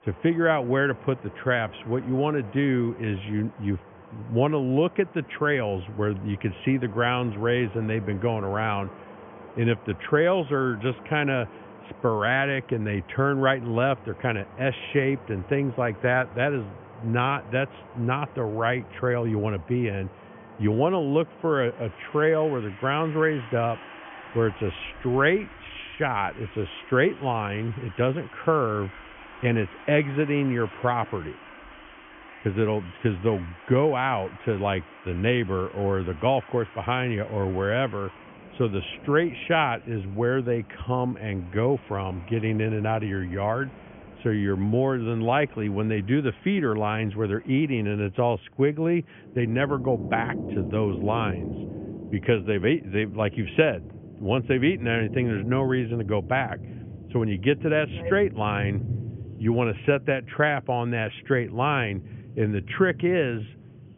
to figure out where to put the traps what you want to do is you you want to look at the trails where you can see the ground's raised and they've been going around and if the trails are just kind of sporadic and they turn right and left they're kind of s-shaped and things like that that is not that's not the right trail you want to be in you want to look for a, a trail where the ground's raised up where it's a straight shot it's a straight line it doesn't curve and it's exiting your property Cause it'll because they'll go out to like the neighbor or the golf course behind you or wherever. So the straight shot is where they come and go from getting in and out of your yard. so you're more than likely when they do the feeder lines where they're eating and it's all squiggly, they never go back to those lines because they've they like you've said, once they've eaten anything, there's no reason to go back. So when you get to that straight line, you want to set that trap on that straight line. And the trick is